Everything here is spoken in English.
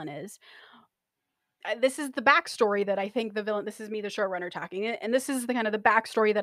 is. This is the backstory that I think the villain, this is me, the showrunner, talking. And this is the kind of the backstory